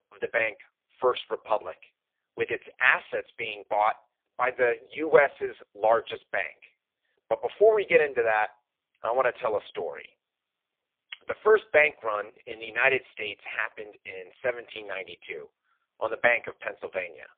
of the bank First Republic, with its assets being bought by the US's largest bank. But before we get into that, I want to tell a story. The first bank run in the United States happened in 1792 on the Bank of Pennsylvania.